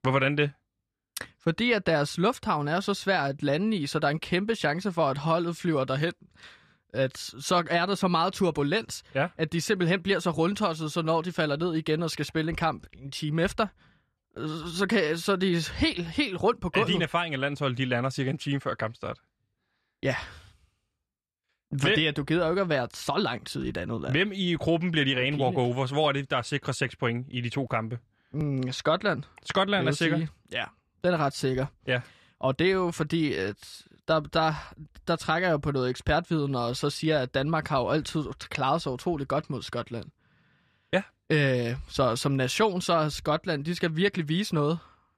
Hvor, hvordan det? Fordi at deres lufthavn er så svær at lande i, så der er en kæmpe chance for, at holdet flyver derhen at så er der så meget turbulens, ja. at de simpelthen bliver så rundtossede, så når de falder ned igen og skal spille en kamp en time efter, så, kan, så de er de helt, helt rundt på gulvet. Og din erfaring af landsholdet, de lander cirka en time før kampstart? Ja. Fordi du gider jo ikke at være så lang tid i Danmark. Hvem i gruppen bliver de rene walkovers? Hvor er det, der er sikre seks point i de to kampe? Mm, Skotland. Skotland er, er sikkert. Ja, den er ret sikker. Ja. Og det er jo fordi, at der, der, der trækker jeg jo på noget ekspertviden, og så siger at Danmark har jo altid klaret sig utroligt godt mod Skotland. Ja. Øh, så som nation, så er Skotland, de skal virkelig vise noget.